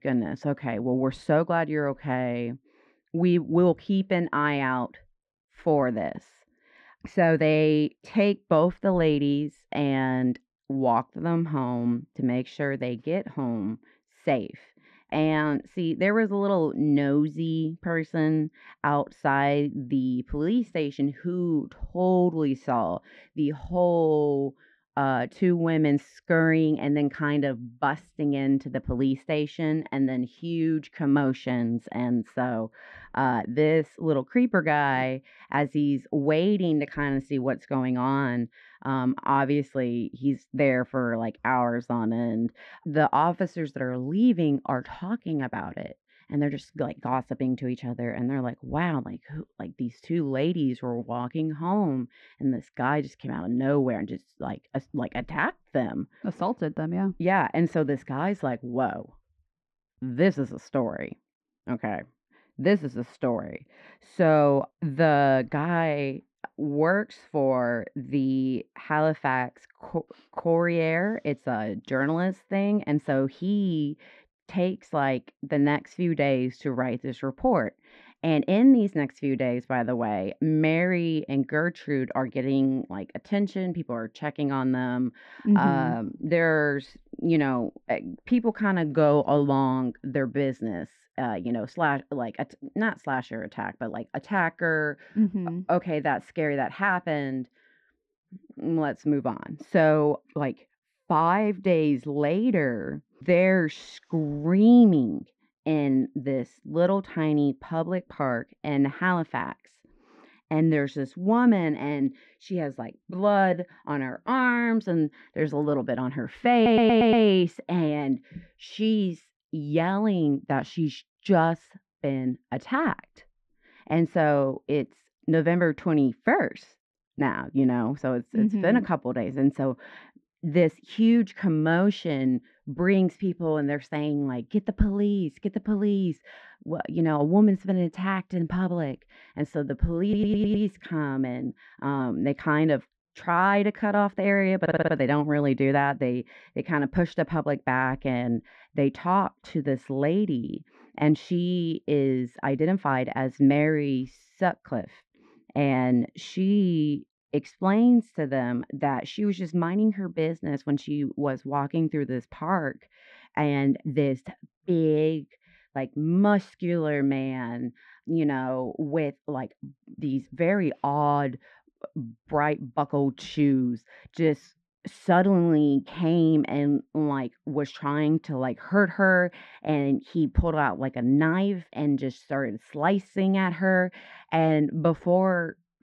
goodness okay well we're so glad you're okay we will keep an eye out for this so they take both the ladies and Walked them home to make sure they get home safe. And see, there was a little nosy person outside the police station who totally saw the whole. Uh, two women scurrying and then kind of busting into the police station, and then huge commotions. And so, uh, this little creeper guy, as he's waiting to kind of see what's going on, um, obviously he's there for like hours on end. The officers that are leaving are talking about it and they're just like gossiping to each other and they're like wow like who, like these two ladies were walking home and this guy just came out of nowhere and just like ass- like attacked them assaulted them yeah yeah and so this guy's like whoa this is a story okay this is a story so the guy works for the halifax Cor- courier it's a journalist thing and so he takes like the next few days to write this report. And in these next few days, by the way, Mary and Gertrude are getting like attention. People are checking on them. Mm-hmm. Um there's, you know, people kind of go along their business, uh, you know, slash like at- not slasher attack, but like attacker. Mm-hmm. Okay, that's scary. That happened. Let's move on. So like five days later they're screaming in this little tiny public park in halifax and there's this woman and she has like blood on her arms and there's a little bit on her face and she's yelling that she's just been attacked and so it's november 21st now you know so it's, it's mm-hmm. been a couple of days and so this huge commotion brings people, and they're saying, like, "Get the police, get the police." Well, you know, a woman's been attacked in public, And so the police come and um they kind of try to cut off the area, but they don't really do that they They kind of push the public back and they talk to this lady, and she is identified as Mary Sutcliffe, and she Explains to them that she was just minding her business when she was walking through this park and this big, like muscular man, you know, with like these very odd bright buckled shoes, just suddenly came and like was trying to like hurt her. And he pulled out like a knife and just started slicing at her. And before